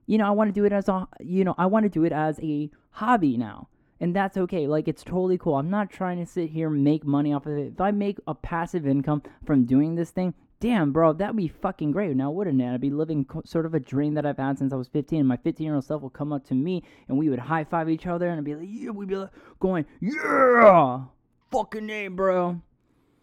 you know I want to do it as a you know I want to do it as a hobby now, and that's okay. Like it's totally cool. I'm not trying to sit here and make money off of it. If I make a passive income from doing this thing, damn bro, that'd be fucking great. Now wouldn't it? I'd be living co- sort of a dream that I've had since I was 15. And My 15 year old self would come up to me and we would high five each other and I'd be like, yeah, we'd be like going, yeah, fucking name, bro.